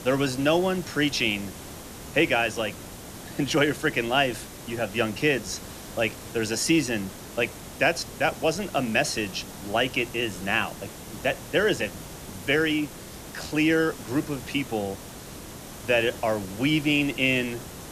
There was no one preaching, hey guys, like enjoy your freaking life. You have young kids. Like there's a season. Like that's that wasn't a message like it is now. Like that there is a very Clear group of people that are weaving in,